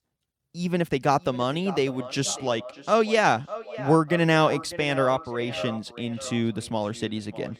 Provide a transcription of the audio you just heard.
Even if they got the money, they would just like, oh, yeah, we're going to now expand our operations into the smaller cities again.